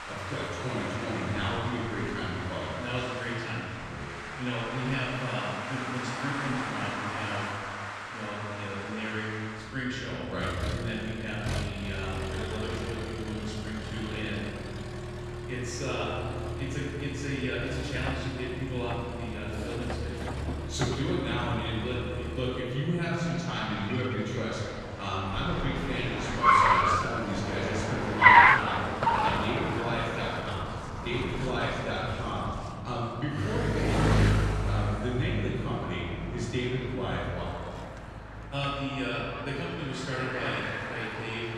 of, of 2020, now would be a great time to call you. Guys. Now is a great time, right? You know, they have um, when, when spring comes around, we have, you know, the uh, the Nary Spring Show, right? And then we have the uh, There's another show that we do in the spring too, and it's uh, it's a it's a uh, it's a challenge to get people onto the uh, the building schedule. So, do it now. And, and look, if you have some time and you have interest, um, I'm a big fan of this website. I was telling these guys, I spent a lot of time on davidgoliath.com. Davidgoliath.com. Um, before we go any further, um, the name of the company is David and Goliath. Why? Uh, the, uh, the company was started by, by Dave